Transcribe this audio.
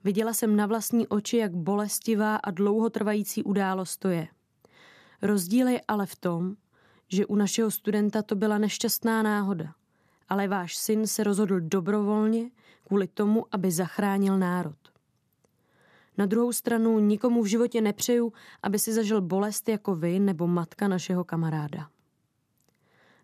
Viděla jsem na vlastní oči, jak bolestivá a dlouhotrvající událost to je. Rozdíl je ale v tom, že u našeho studenta to byla nešťastná náhoda, ale váš syn se rozhodl dobrovolně kvůli tomu, aby zachránil národ. Na druhou stranu nikomu v životě nepřeju, aby si zažil bolest jako vy nebo matka našeho kamaráda.